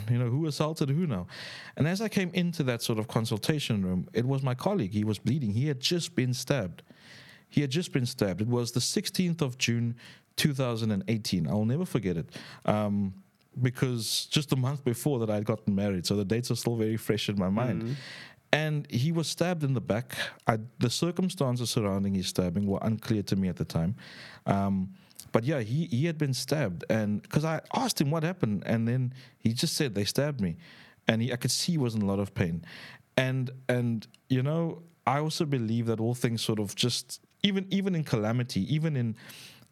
you know who assaulted who now and as i came into that sort of consultation room it was my colleague he was bleeding he had just been stabbed he had just been stabbed it was the 16th of june 2018 i'll never forget it um, because just a month before that i had gotten married so the dates are still very fresh in my mind mm-hmm. and he was stabbed in the back I, the circumstances surrounding his stabbing were unclear to me at the time, um, but yeah, he he had been stabbed, and because I asked him what happened, and then he just said they stabbed me, and he I could see he was in a lot of pain, and and you know I also believe that all things sort of just even even in calamity, even in